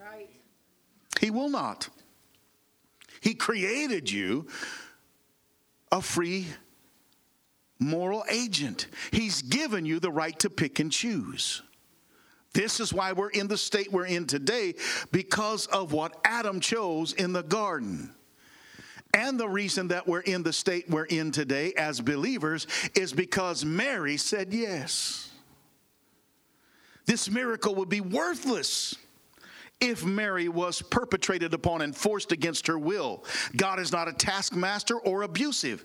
He will not. He created you a free moral agent, He's given you the right to pick and choose. This is why we're in the state we're in today because of what Adam chose in the garden. And the reason that we're in the state we're in today as believers is because Mary said yes. This miracle would be worthless if Mary was perpetrated upon and forced against her will. God is not a taskmaster or abusive.